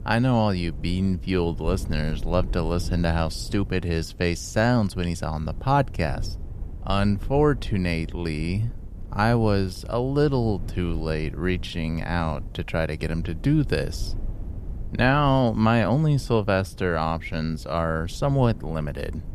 I know all you bean fueled listeners love to listen to how stupid his face sounds when he's on the podcast. Unfortunately, I was a little too late reaching out to try to get him to do this. Now, my only Sylvester options are somewhat limited.